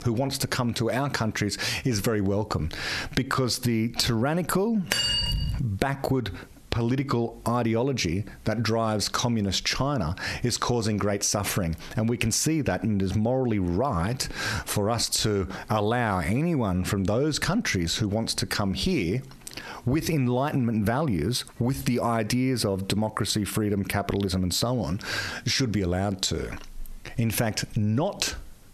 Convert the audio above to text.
who wants to come to our countries is very welcome because the tyrannical, backward political ideology that drives communist China is causing great suffering. And we can see that, and it is morally right for us to allow anyone from those countries who wants to come here with enlightenment values, with the ideas of democracy, freedom, capitalism, and so on, should be allowed to. In fact, not